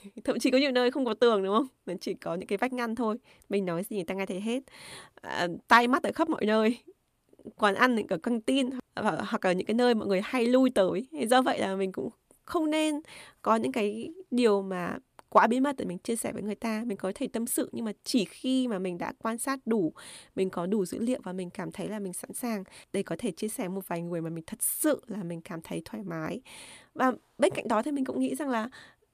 thậm chí có nhiều nơi không có tường đúng không, nó chỉ có những cái vách ngăn thôi mình nói gì người ta nghe thấy hết à, tay mắt ở khắp mọi nơi quán ăn những cái căng tin hoặc là những cái nơi mọi người hay lui tới do vậy là mình cũng không nên có những cái điều mà quá bí mật để mình chia sẻ với người ta mình có thể tâm sự nhưng mà chỉ khi mà mình đã quan sát đủ mình có đủ dữ liệu và mình cảm thấy là mình sẵn sàng để có thể chia sẻ một vài người mà mình thật sự là mình cảm thấy thoải mái và bên cạnh đó thì mình cũng nghĩ rằng là